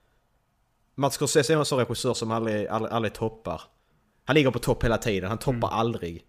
Martin Scorsese är en sån regissör som aldrig, aldrig, aldrig toppar. Han ligger på topp hela tiden, han toppar mm. aldrig.